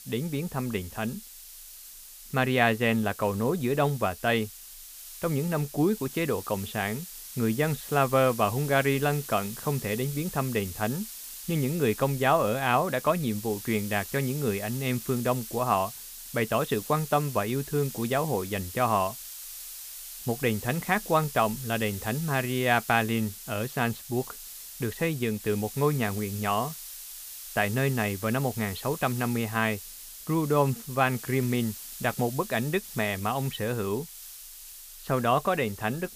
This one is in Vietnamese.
đến biến thăm đền thánh. Maria Zen là cầu nối giữa Đông và Tây. Trong những năm cuối của chế độ Cộng sản, người dân Slava và Hungary lân cận không thể đến biến thăm đền thánh, nhưng những người công giáo ở Áo đã có nhiệm vụ truyền đạt cho những người anh em phương Đông của họ, bày tỏ sự quan tâm và yêu thương của giáo hội dành cho họ. Một đền thánh khác quan trọng là đền thánh Maria Palin ở Salzburg, được xây dựng từ một ngôi nhà nguyện nhỏ. Tại nơi này vào năm 1652, Rudolf van Grimmin đặt một bức ảnh Đức Mẹ mà ông sở hữu. Sau đó có đền thánh Đức